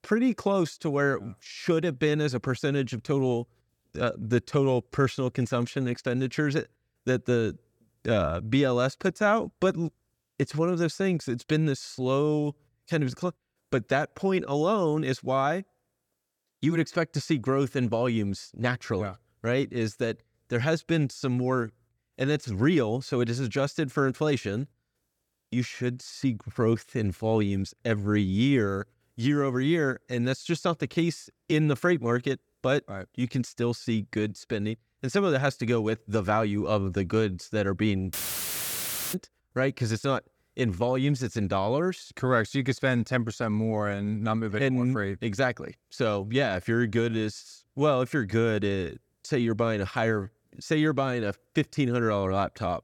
pretty close to where it yeah. should have been as a percentage of total, uh, the total personal consumption expenditures that, that the uh, BLS puts out. But it's one of those things it's been this slow kind of but that point alone is why you would expect to see growth in volumes naturally yeah. right is that there has been some more and that's real so it is adjusted for inflation you should see growth in volumes every year year over year and that's just not the case in the freight market but right. you can still see good spending and some of that has to go with the value of the goods that are being right? Because it's not in volumes, it's in dollars. Correct. So you could spend 10% more and not move it one free. Exactly. So yeah, if you're good, as well, if you're good, at, say you're buying a higher, say you're buying a $1,500 laptop